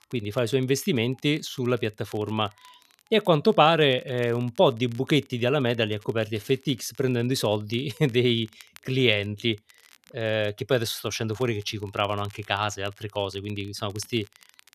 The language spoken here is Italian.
quindi fa i suoi investimenti sulla piattaforma e a quanto pare, eh, un po' di buchetti di Alameda li ha coperti FTX prendendo i soldi dei clienti, eh, che poi adesso sto uscendo fuori, che ci compravano anche case e altre cose. Quindi, insomma, questi,